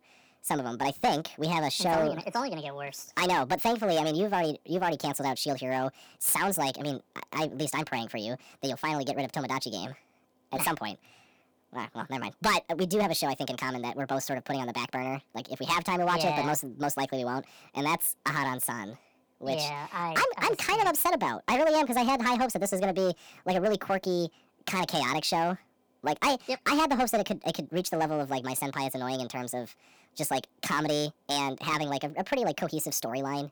Some of them, but I think we have a show. It's only going to get worse. I know, but thankfully, I mean, you've already you've already canceled out Shield Hero. Sounds like, I mean, I, I at least I'm praying for you that you'll finally get rid of Tomodachi Game at some point. Ah, well, never mind. But we do have a show I think in common that we're both sort of putting on the back burner. Like if we have time we'll watch yeah. it, but most most likely we won't, and that's Aharon San. Which yeah, I, I'm I'm, I'm just, kind yeah. of upset about. I really am, because I had high hopes that this was gonna be like a really quirky, kind of chaotic show. Like I yep. I had the hopes that it could it could reach the level of like my senpai is annoying in terms of just like comedy and having like a a pretty like cohesive storyline,